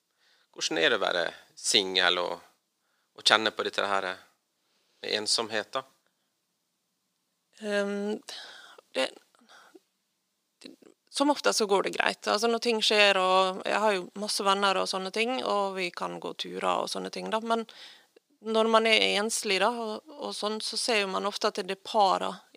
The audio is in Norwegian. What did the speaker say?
hvordan er det å være singel? Å kjenne på dette her, med ensomhet, da? Um, det, det, som oftest så går det greit. Altså Når ting skjer og Jeg har jo masse venner og sånne ting, og vi kan gå turer og sånne ting. da. Men når man er enslig, da og, og sånn så ser man ofte at det er para.